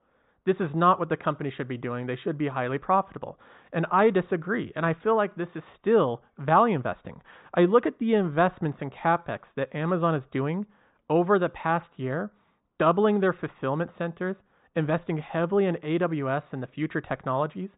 This is not what the company should be doing. They should be highly profitable. And I disagree. And I feel like this is still value investing. I look at the investments in capex that Amazon is doing over the past year. Doubling their fulfillment centers, investing heavily in AWS and the future technologies.